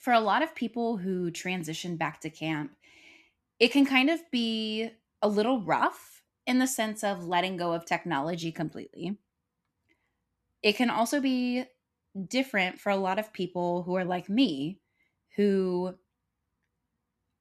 For a lot of people who transition back to camp, it can kind of be a little rough. In the sense of letting go of technology completely, it can also be different for a lot of people who are like me, who